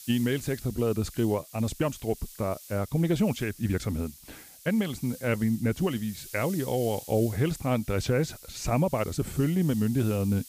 I en mail til ekstrabladet skriver Anders Bjørnstrup, der er kommunikationschef i virksomheden. Anmeldelsen er vi naturligvis ærgerlige over, og Helstrand, der ses, samarbejder selvfølgelig med myndighederne